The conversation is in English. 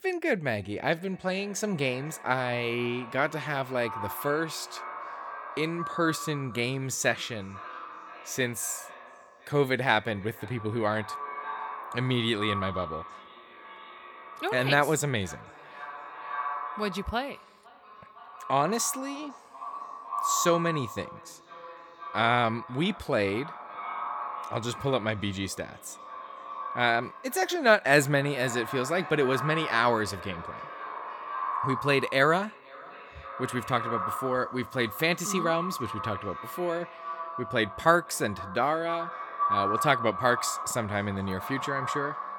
been good, Maggie. I've been playing some games. I got to have like the first in-person game session since COVID happened with the people who aren't immediately in my bubble oh, and nice. that was amazing what'd you play honestly so many things um, we played i'll just pull up my bg stats um, it's actually not as many as it feels like but it was many hours of gameplay we played era which we've talked about before we've played fantasy mm-hmm. realms which we talked about before we played parks and tadara uh, we'll talk about parks sometime in the near future, I'm sure.